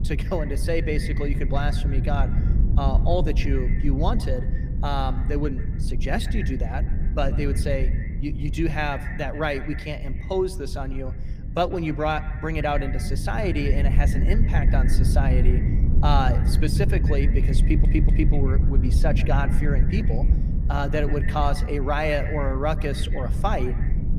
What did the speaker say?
to go and to say. Basically, you could blaspheme God, uh, all that you you wanted. Um They wouldn't suggest you do that, but they would say you you do have that right. We can't impose this on you. But when you brought bring it out into society and it has an impact on society, uh, specifically because people were would be such God fearing people uh, that it would cause a riot or a ruckus or a fight